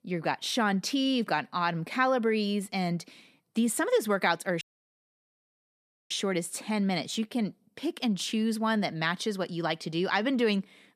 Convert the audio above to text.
you've got Sean T, you've got Autumn Calibries, and these some of those workouts are as short as 10 minutes. You can Pick and choose one that matches what you like to do. I've been doing